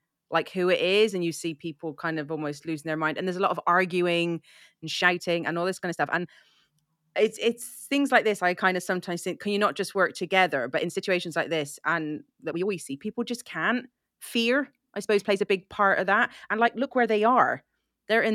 like who it is? And you see people kind of almost losing their mind. And there's a lot of arguing and shouting and all this kind of stuff. And it's it's things like this. I kind of sometimes think, can you not just work together? But in situations like this, and that we always see people just can't. Fear, I suppose, plays a big part of that. And like look where they are. They're